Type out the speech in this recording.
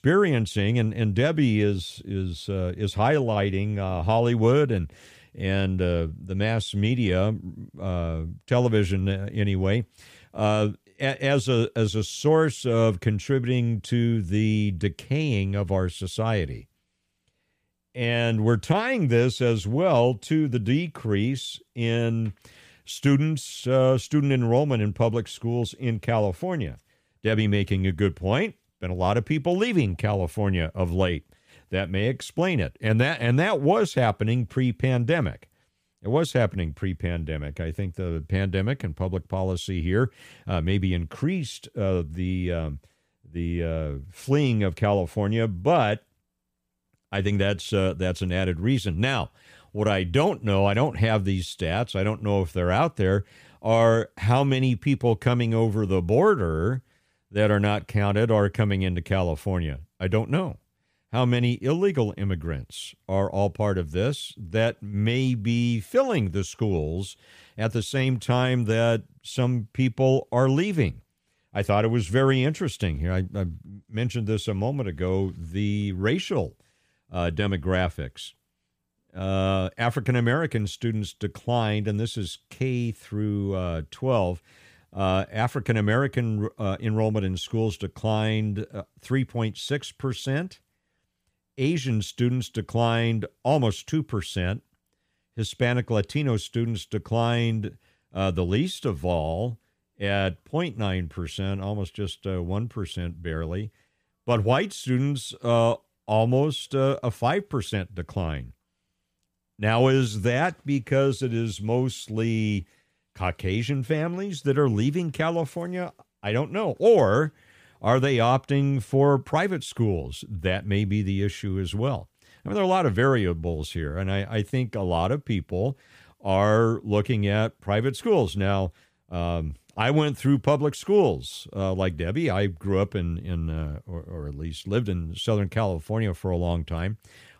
and, and Debbie is, is, uh, is highlighting uh, Hollywood and, and uh, the mass media, uh, television anyway, uh, as, a, as a source of contributing to the decaying of our society. And we're tying this as well to the decrease in students, uh, student enrollment in public schools in California. Debbie making a good point. Been a lot of people leaving California of late. That may explain it. And that, and that was happening pre-pandemic. It was happening pre-pandemic. I think the pandemic and public policy here uh, maybe increased uh, the uh, the uh, fleeing of California, but. I think that's uh, that's an added reason. Now, what I don't know, I don't have these stats. I don't know if they're out there. Are how many people coming over the border that are not counted are coming into California? I don't know how many illegal immigrants are all part of this that may be filling the schools at the same time that some people are leaving. I thought it was very interesting here. I, I mentioned this a moment ago. The racial uh, demographics. Uh, African-American students declined, and this is K through uh, 12. Uh, African-American uh, enrollment in schools declined uh, 3.6 percent. Asian students declined almost 2 percent. Hispanic Latino students declined uh, the least of all at 0.9 percent, almost just 1 uh, percent barely. But white students, uh, Almost a, a 5% decline. Now, is that because it is mostly Caucasian families that are leaving California? I don't know. Or are they opting for private schools? That may be the issue as well. I mean, there are a lot of variables here. And I, I think a lot of people are looking at private schools. Now, um, i went through public schools uh, like debbie i grew up in, in uh, or, or at least lived in southern california for a long time